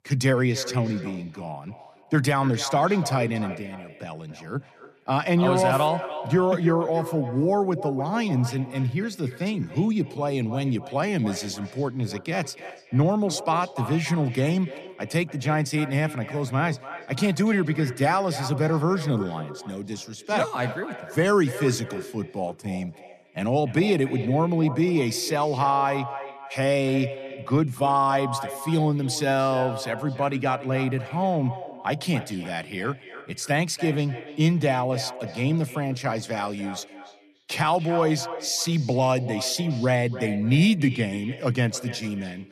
Kadarius Tony being gone. They're down their starting tight end and Daniel Bellinger. Uh, And you're you're you're off a war with the Lions, and and here's the thing: who you play and when you play them is as important as it gets. Normal spot divisional game. I take the Giants eight and a half, and I close my eyes. I can't do it here because Dallas is a better version of the Lions. No disrespect. No, I agree with that. Very physical football team, and albeit it would normally be a sell high, hey, good vibes. They're feeling themselves. Everybody got laid at home. I can't do that here. It's Thanksgiving in Dallas, a game the franchise values. Cowboys see blood. They see red. They need the game against the G men.